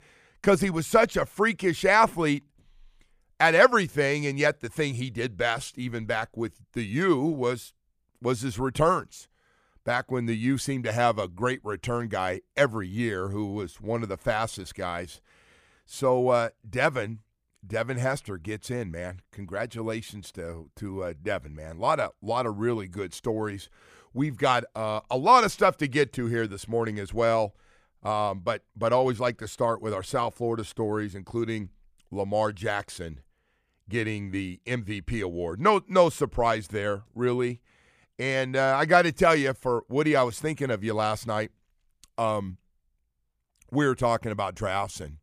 he was such a freakish athlete – at everything and yet the thing he did best even back with the U was was his returns back when the U seemed to have a great return guy every year who was one of the fastest guys so uh devin devin hester gets in man congratulations to to uh devin man a lot a lot of really good stories we've got uh, a lot of stuff to get to here this morning as well um but but always like to start with our south florida stories including Lamar Jackson getting the MVP award. No, no surprise there, really. And uh, I got to tell you, for Woody, I was thinking of you last night. Um, we were talking about drafts, and